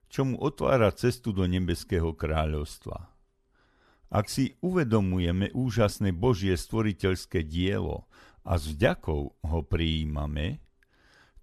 čo mu otvára cestu do nebeského kráľovstva. Ak si uvedomujeme úžasné Božie stvoriteľské dielo a s vďakou ho prijímame,